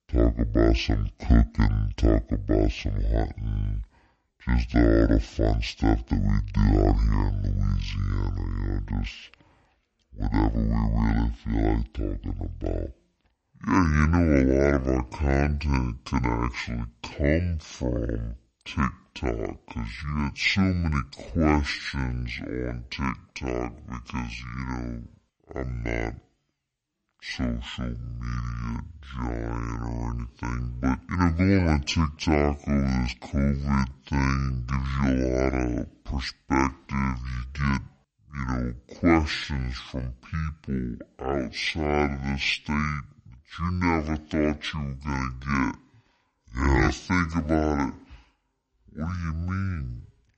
Talk about some cooking, talk about some hunting, just all the fun stuff that we do out here in Louisiana, you know, just whatever we really feel like talking about. Yeah, you know, a lot of our content can actually come from TikTok because you had so many questions on TikTok because, you know, I'm not social media giant or anything but you know going on TikTok over this COVID thing gives you a lot of perspective you get you know questions from people outside of the state that you never thought you were going to get yeah. and you think about it what do you mean